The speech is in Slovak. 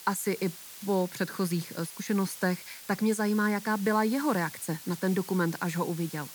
asi i po předchozích zkušenostech. Tak mě zajímá, jaká byla jeho reakce na ten dokument, až ho uviděl.